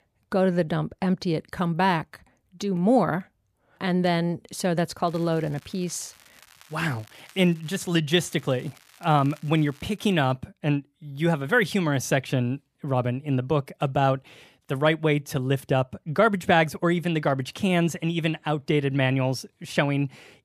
go to the dump, empty it, come back, do more. And then, so that's called a load and a piece. Wow. And just logistically, um, when you're picking up, and you have a very humorous section, Robin, in the book about the right way to lift up garbage bags or even the garbage cans and even outdated manuals showing